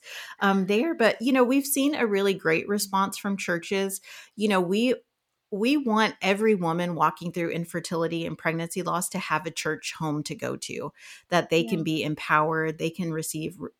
um, there. But you know, we've seen a really great response from churches. You know, we we want every woman walking through infertility and pregnancy loss to have a church home to go to, that they yeah. can be empowered, they can receive